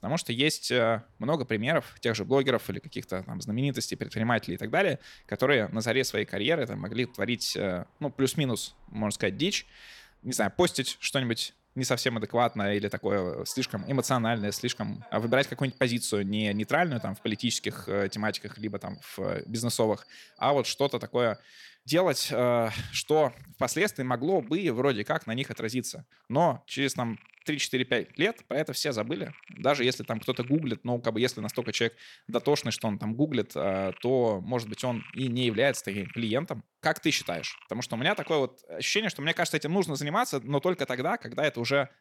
что есть много примеров тех же блогеров или каких-то там знаменитостей, предпринимателей и так далее, которые на заре своей карьеры там могли творить, ну, плюс-минус, можно сказать, дичь, не знаю, постить что-нибудь не совсем адекватное или такое слишком эмоциональное, слишком выбирать какую-нибудь позицию не нейтральную там в политических тематиках, либо там в бизнесовых, а вот что-то такое делать, что впоследствии могло бы вроде как на них отразиться. Но через там... 3-4-5 лет, про это все забыли. Даже если там кто-то гуглит, Но как бы, если настолько человек дотошный, что он там гуглит, то, может быть, он и не является таким клиентом. Как ты считаешь? Потому что у меня такое вот ощущение, что мне кажется, этим нужно заниматься, но только тогда, когда это уже